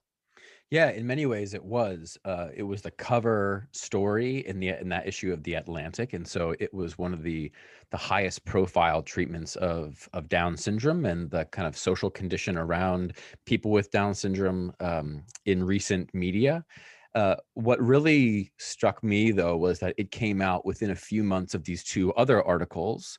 Yeah, in many ways, it was. Uh, it was the cover story in the in that issue of the Atlantic, and so it was one of the the highest-profile treatments of of Down syndrome and the kind of social condition around people with Down syndrome um, in recent media. Uh, what really struck me though was that it came out within a few months of these two other articles.